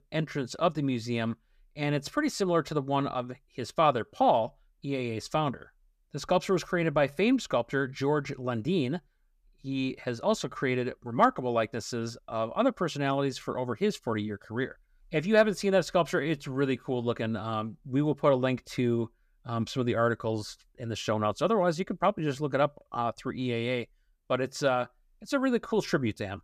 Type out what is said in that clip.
entrance of the museum. And it's pretty similar to the one of his father, Paul, EAA's founder. The sculpture was created by famed sculptor George Lundin. He has also created remarkable likenesses of other personalities for over his 40 year career. If you haven't seen that sculpture, it's really cool looking. Um, we will put a link to um, some of the articles in the show notes. Otherwise, you could probably just look it up uh, through EAA, but it's, uh, it's a really cool tribute to him.